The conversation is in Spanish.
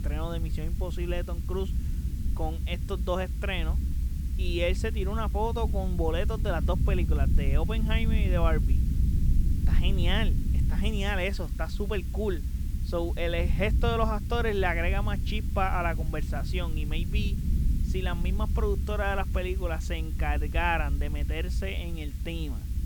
de Misión Imposible de Tom Cruise con estos dos estrenos. Y él se tiró una foto con boletos de las dos películas, de Oppenheimer y de Barbie. Está genial, está genial eso, está súper cool. So, el gesto de los actores le agrega más chispa a la conversación. Y maybe si las mismas productoras de las películas se encargaran de meterse en el tema